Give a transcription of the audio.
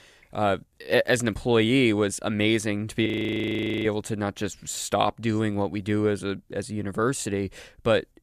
uh, as an employee, it was amazing to be able to not just stop doing what we do as a as a university, but